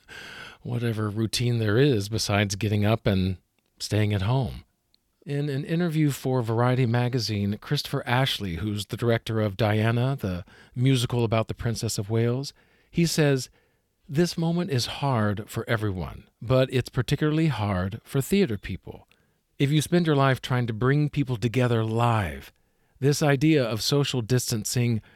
whatever routine there is besides getting up and staying at home. In an interview for Variety magazine, Christopher Ashley, who's the director of Diana, the musical about the Princess of Wales, he says, this moment is hard for everyone, but it's particularly hard for theater people. If you spend your life trying to bring people together live, this idea of social distancing